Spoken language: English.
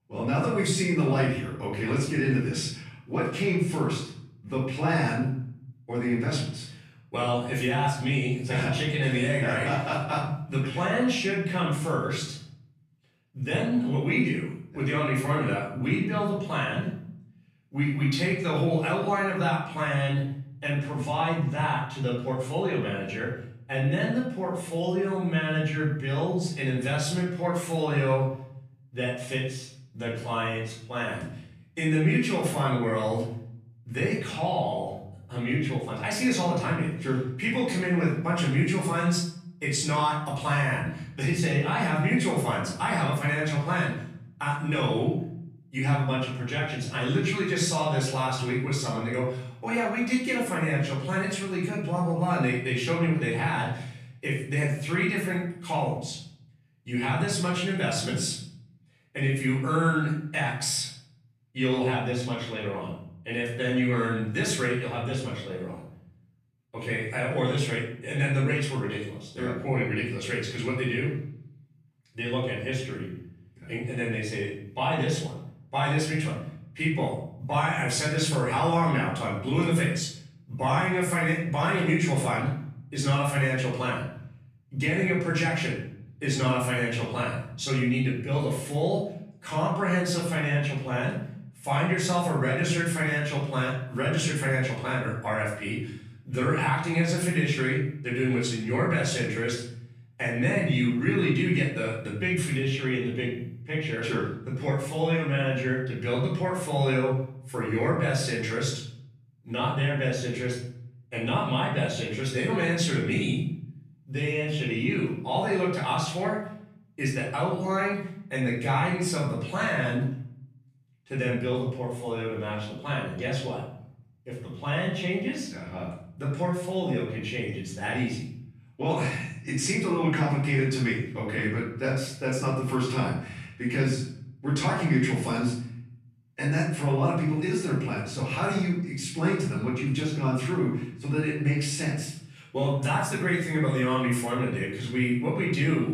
Well, now that we've seen the light here, okay, let's get into this. What came first, the plan or the investments? Well, if you ask me, it's like the chicken and the egg, right? the plan should come first. Then, what we do yeah. with the Omni formula, we build a plan. We, we take the whole outline of that plan and provide that to the portfolio manager. And then the portfolio manager builds an investment portfolio that fits. The client's plan. In the mutual fund world, they call a mutual fund. I see this all the time, Dave. Sure. People come in with a bunch of mutual funds. It's not a plan. They say, I have mutual funds. I have a financial plan. Uh, no, you have a bunch of projections. I literally just saw this last week with someone. They go, Oh, yeah, we did get a financial plan. It's really good, blah, blah, blah. And they, they showed me what they had. If they had three different columns, you have this much in investments and if you earn x you'll have this much later on and if then you earn this rate you'll have this much later on okay I, or this rate and then the rates were ridiculous they were right. quoting ridiculous rates because what they do they look at history yeah. and, and then they say buy this one buy this mutual fund people buy i've said this for how long now time so blue in the face buying a, finan- buying a mutual fund is not a financial plan getting a projection is not a financial plan. So you need to build a full, comprehensive financial plan. Find yourself a registered financial plan registered financial planner, RFP. They're acting as a fiduciary. They're doing what's in your best interest. And then you really do get the the big fiduciary in the big picture. Sure. The portfolio manager to build the portfolio for your best interest, not their best interest, and not my best interest. They don't answer to me they answer to you all they look to us for is the outline and the guidance of the plan to then build a portfolio to match the plan and guess what if the plan changes uh-huh. the portfolio can change it's that easy well it seems a little complicated to me okay but that's that's not the first time because we're talking mutual funds and that for a lot of people is their plan so how do you explain to them what you've just gone through so that it makes sense well, that's the great thing about the Omni formula, Dave, because we what we do